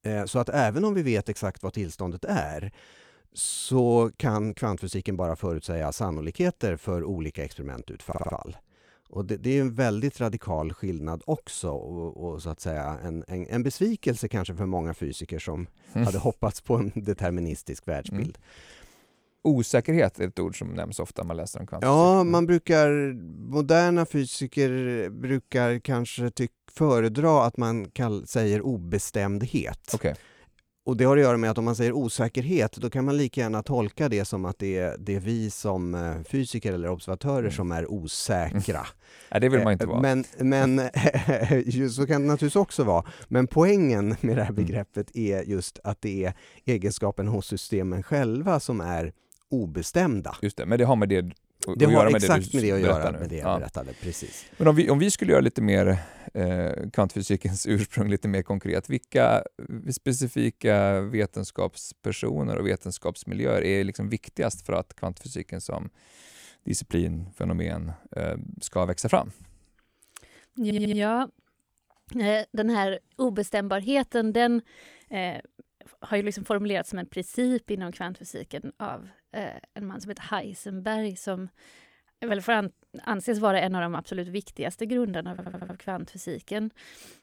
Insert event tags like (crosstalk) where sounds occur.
Så att även om vi vet exakt vad tillståndet är så kan kvantfysiken bara förutsäga sannolikheter för olika experimentutfall. Och det, det är en väldigt radikal skillnad också, och, och så att säga en, en, en besvikelse kanske för många fysiker som mm. hade hoppats på en deterministisk mm. världsbild. Osäkerhet är ett ord som nämns ofta när man läser om kvantfysik. Ja, man brukar, moderna fysiker brukar kanske tyck, föredra att man kall, säger obestämdhet. Okay. Och Det har att göra med att om man säger osäkerhet, då kan man lika gärna tolka det som att det är, det är vi som fysiker eller observatörer som är osäkra. Nej, mm. mm. eh, det vill man eh, inte vara. Men, var. men (laughs) Så kan det naturligtvis också vara, men poängen med det här begreppet mm. är just att det är egenskapen hos systemen själva som är obestämda. Just det, men det, har med det det... har Just med det har att göra med exakt det med det, att att göra med det jag ja. precis. Men om vi, om vi skulle göra lite mer eh, kvantfysikens ursprung lite mer konkret. Vilka specifika vetenskapspersoner och vetenskapsmiljöer är liksom viktigast för att kvantfysiken som disciplinfenomen eh, ska växa fram? Ja, eh, den här obestämbarheten den, eh, har ju liksom formulerats som en princip inom kvantfysiken av eh, en man som heter Heisenberg, som får an- anses vara en av de absolut viktigaste grunderna av kvantfysiken.